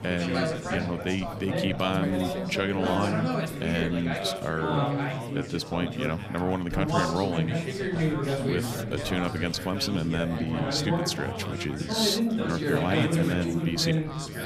And, you know, they they keep on chugging along and are at this point, you know, number one in the country and rolling with a tune up against Clemson and then the stupid stretch, which is North Carolina and then BC.